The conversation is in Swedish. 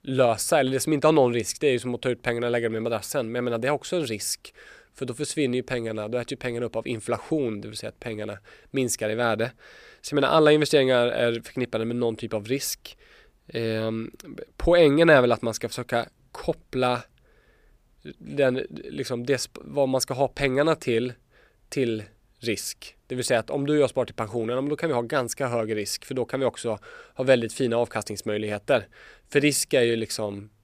eller det som inte har någon risk det är ju som att ta ut pengarna och lägga dem i madrassen men jag menar det är också en risk för då försvinner ju pengarna då äter ju pengarna upp av inflation det vill säga att pengarna minskar i värde så jag menar alla investeringar är förknippade med någon typ av risk ehm, poängen är väl att man ska försöka koppla den liksom det var man ska ha pengarna till till Risk. Det vill säga att om du och jag sparar till pensionen, då kan vi ha ganska hög risk för då kan vi också ha väldigt fina avkastningsmöjligheter. För risk är ju liksom